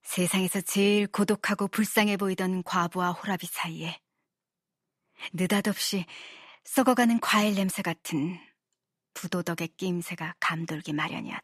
세상에서 제일 고독하고 불쌍해 보이던 과부와 호랍이 사이에 느닷없이 썩어가는 과일 냄새 같은 부도덕의 끼임새가 감돌기